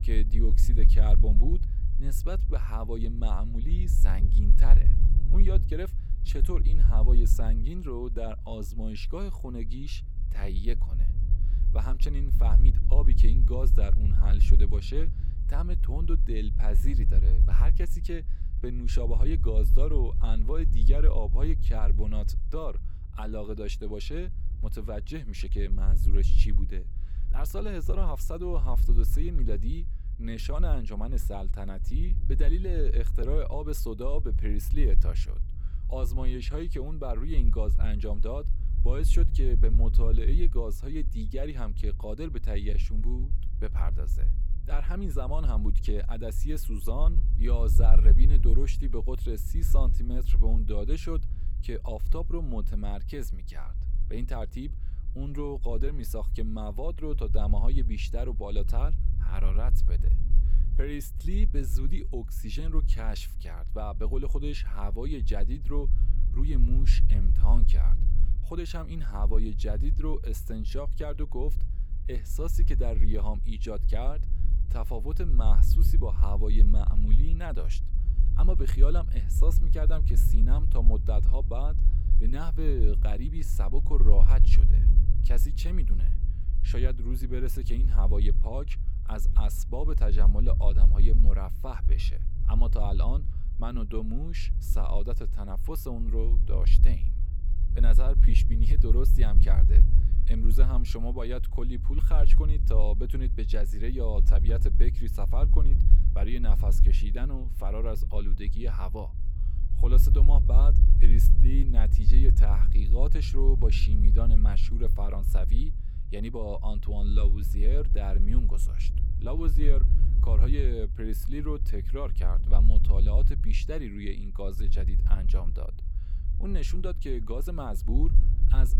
که دیوکسید کربن بود نسبت به هوای معمولی سنگین تره. اون یاد گرفت چطور این هوای سنگین رو در آزمایشگاه خونگیش تهیه کنه و همچنین فهمید آبی که این گاز در اون حل شده باشه تم تند و دلپذیری داره و هر کسی که به نوشابه های گازدار و انواع دیگر آبهای کربونات دار علاقه داشته باشه متوجه میشه که منظورش چی بوده در سال 1773 میلادی نشان انجمن سلطنتی به دلیل اختراع آب صدا به پریسلی اعطا شد. آزمایش هایی که اون بر روی این گاز انجام داد باعث شد که به مطالعه گازهای دیگری هم که قادر به تهیهشون بود بپردازه. در همین زمان هم بود که عدسی سوزان یا ذربین درشتی به قطر سی سانتی متر به اون داده شد که آفتاب رو متمرکز می کرد. به این ترتیب اون رو قادر می ساخت که مواد رو تا دماهای بیشتر و بالاتر حرارت بده. پریستلی به زودی اکسیژن رو کشف کرد و به قول خودش هوای جدید رو روی موش امتحان کرد. خودش هم این هوای جدید رو استنشاق کرد و گفت احساسی که در ریه هام ایجاد کرد تفاوت محسوسی با هوای معمولی نداشت. اما به خیالم احساس می کردم که سینم تا مدتها بعد به نحو غریبی سبک و راحت شده. کسی چه می دونه؟ شاید روزی برسه که این هوای پاک از اسباب تجمل آدم های مرفه بشه اما تا الان من و دو موش سعادت تنفس اون رو داشته ایم به نظر پیشبینی درستی هم کرده امروزه هم شما باید کلی پول خرج کنید تا بتونید به جزیره یا طبیعت بکری سفر کنید برای نفس کشیدن و فرار از آلودگی هوا خلاصه دو ماه بعد پریستلی نتیجه تحقیقاتش رو با شیمیدان مشهور فرانسوی یعنی با آنتوان لاوزیر در میون گذاشت. لاوزیر کارهای پریسلی رو تکرار کرد و مطالعات بیشتری روی این گاز جدید انجام داد. اون نشون داد که گاز مزبور از